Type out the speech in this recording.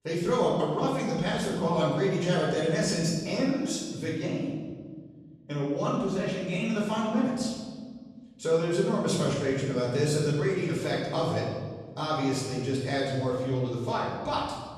They throw a, a roughing the passer call on Grady Jarrett that, in essence, ends the game in a one possession game in the final minutes. So, there's enormous frustration about this, and the Brady effect of it obviously just adds more fuel to the fire. But